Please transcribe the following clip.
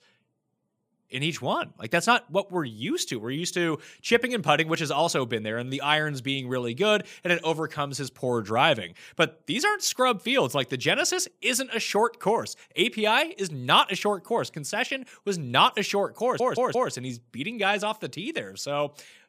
in each one like that's not what we're used to we're used to chipping and putting which has also been there and the irons being really good and it overcomes his poor driving but these aren't scrub fields like the genesis isn't a short course api is not a short course concession was not a short course and he's beating guys off the tee there so